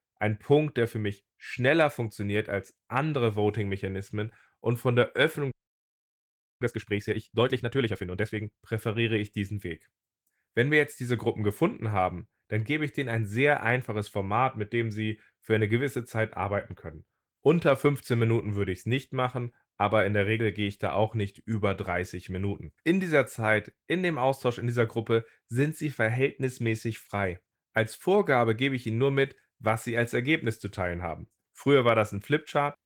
ein Punkt, der für mich schneller funktioniert als andere Voting-Mechanismen. Und von der Öffnung des Gesprächs her ich deutlich natürlicher finde und deswegen präferiere ich diesen Weg. Wenn wir jetzt diese Gruppen gefunden haben, dann gebe ich denen ein sehr einfaches Format, mit dem sie für eine gewisse Zeit arbeiten können. Unter 15 Minuten würde ich es nicht machen, aber in der Regel gehe ich da auch nicht über 30 Minuten. In dieser Zeit, in dem Austausch in dieser Gruppe sind sie verhältnismäßig frei. Als Vorgabe gebe ich ihnen nur mit, was sie als Ergebnis zu teilen haben. Früher war das ein Flipchart,